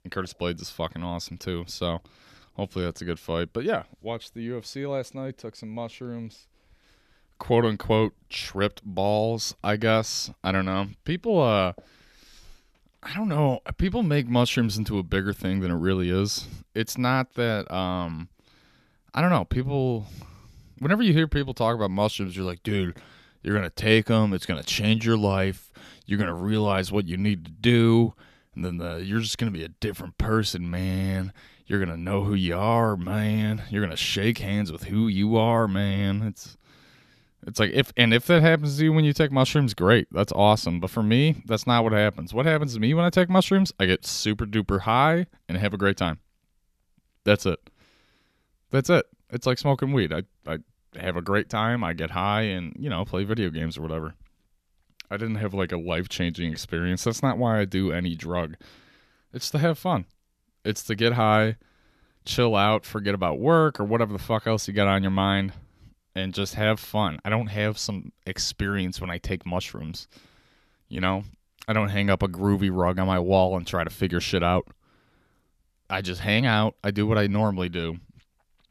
and curtis blades is fucking awesome too so hopefully that's a good fight but yeah watched the ufc last night took some mushrooms quote unquote tripped balls i guess i don't know people uh i don't know people make mushrooms into a bigger thing than it really is it's not that um i don't know people whenever you hear people talk about mushrooms you're like dude you're gonna take them it's gonna change your life you're gonna realize what you need to do and then the, you're just gonna be a different person man you're going to know who you are man you're going to shake hands with who you are man it's it's like if and if that happens to you when you take mushrooms great that's awesome but for me that's not what happens what happens to me when i take mushrooms i get super duper high and have a great time that's it that's it it's like smoking weed i i have a great time i get high and you know play video games or whatever i didn't have like a life changing experience that's not why i do any drug it's to have fun it's to get high, chill out, forget about work or whatever the fuck else you got on your mind, and just have fun. I don't have some experience when I take mushrooms. You know, I don't hang up a groovy rug on my wall and try to figure shit out. I just hang out. I do what I normally do